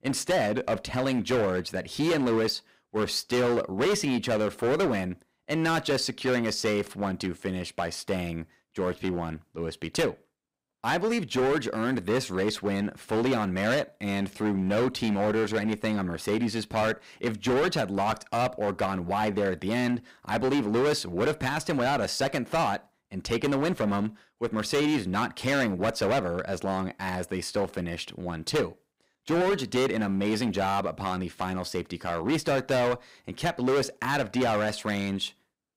instead of telling George that he and Lewis were still racing each other for the win and not just securing a safe 1 2 finish by staying George B1, Lewis B2. I believe George earned this race win fully on merit and through no team orders or anything on Mercedes's part. If George had locked up or gone wide there at the end, I believe Lewis would have passed him without a second thought and taken the win from him. With Mercedes not caring whatsoever as long as they still finished 1 2. George did an amazing job upon the final safety car restart, though, and kept Lewis out of DRS range.